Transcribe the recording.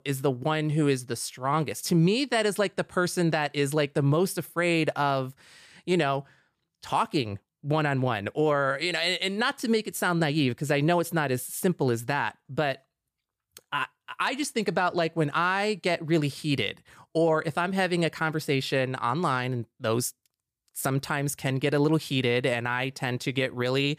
is the one who is the strongest. To me, that is like the person that is like the most afraid of you know talking one on one or you know, and, and not to make it sound naive because I know it's not as simple as that, but i just think about like when i get really heated or if i'm having a conversation online and those sometimes can get a little heated and i tend to get really